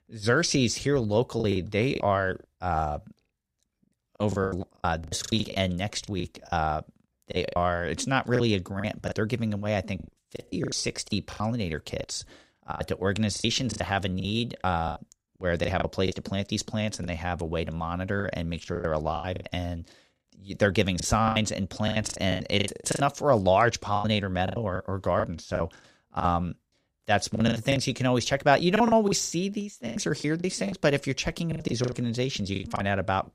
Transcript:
Xerxes here locally, they are uh, over uh, this week and next week. Uh, they are, it's not really a grant, but they're giving away, I think, 50 or 60 pollinator kits uh, to organizations that have a need uh, where they have a place to plant these plants and they have a way to monitor and make sure they're alive. And they're giving signs and plants, and it's, it's enough for a large pollinator meadow or, or garden. So, um, that's one of the things you can always check about you don't always see these things or hear these things but if you're checking in with these organizations you can find out about